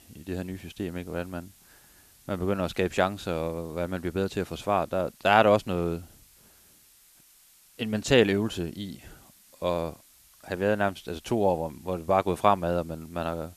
i, det her nye system, ikke? hvordan man, man begynder at skabe chancer, og hvordan man bliver bedre til at forsvare. Der, der er der også noget, en mental øvelse i at have været nærmest altså to år, hvor, det bare er gået fremad, og man, man, har,